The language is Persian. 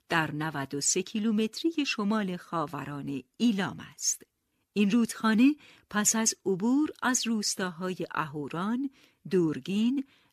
در 93 کیلومتری شمال خاوران ایلام است این رودخانه پس از عبور از روستاهای اهوران دورگین